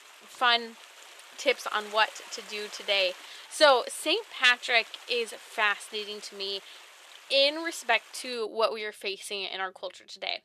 fun Tips on what to do today. So, St. Patrick is fascinating to me in respect to what we are facing in our culture today.